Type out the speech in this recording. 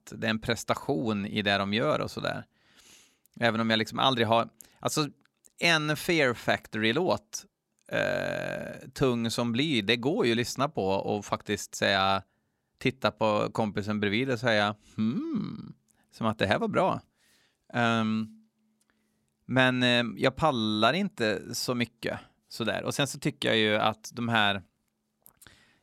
det är en prestation i det de gör och sådär. Även om jag liksom aldrig har, alltså en Fear Factory låt eh, tung som blir, det går ju att lyssna på och faktiskt säga, titta på kompisen bredvid och säga, Hmm, som att det här var bra. Um, men eh, jag pallar inte så mycket. Så där. och sen så tycker jag ju att de här,